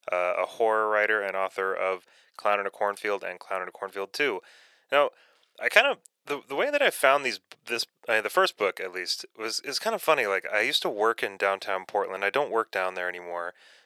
uh, a horror writer and author of clown in a cornfield and clown in a cornfield 2. now i kind of the, the way that i found these this I mean, the first book at least was is kind of funny like i used to work in downtown portland i don't work down there anymore